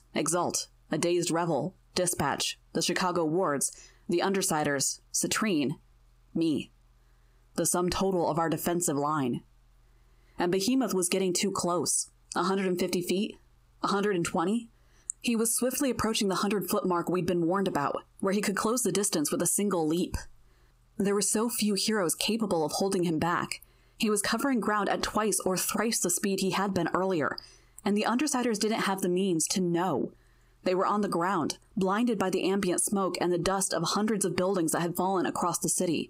Exalt, a dazed revel, Dispatch, the Chicago Wards, the Undersiders, Citrine, me. The sum total of our defensive line. And Behemoth was getting too close. A hundred and fifty feet? A hundred and twenty? He was swiftly approaching the hundred foot mark we'd been warned about, where he could close the distance with a single leap. There were so few heroes capable of holding him back. He was covering ground at twice or thrice the speed he had been earlier, and the undersiders didn't have the means to know. They were on the ground, blinded by the ambient smoke and the dust of hundreds of buildings that had fallen across the city.